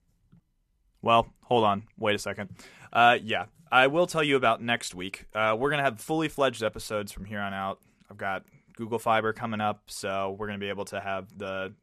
Well, hold on, wait a second. Uh, yeah. I will tell you about next week. Uh, we're gonna have fully fledged episodes from here on out. I've got Google Fiber coming up, so we're gonna be able to have the